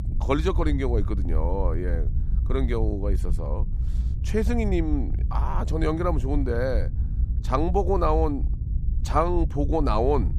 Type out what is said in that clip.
걸리적거리 경우가 있거든요. 예. 그런 경우가 있어서. 최승희님, 아, 저는 연결하면 좋은데, 장보고 나온, 장보고 나온